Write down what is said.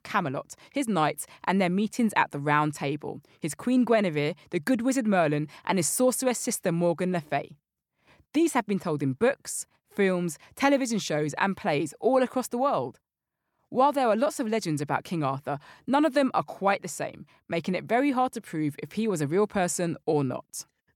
Camelot, his knights, and their meetings at the Round Table, his Queen Guinevere, the good wizard Merlin, and his sorceress sister Morgan le Fay. These have been told in books, films, television shows, and plays all across the world. While there are lots of legends about King Arthur, none of them are quite the same, making it very hard to prove if he was a real person or not.